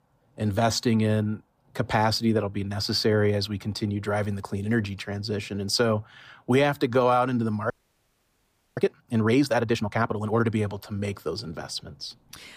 investing in capacity that'll be necessary as we continue driving the clean energy transition. And so we have to go out into the market and raise that additional capital in order to be able to make those investments.